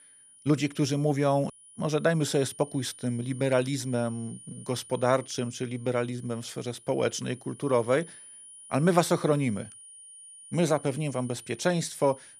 Ludzi, którzy mówią: Może dajmy sobie spokój z tym liberalizmem gospodarczym, czy liberalizmem w sferze społecznej, kulturowej, ale my Was ochronimy. My zapewnimy wam bezpieczeństwo.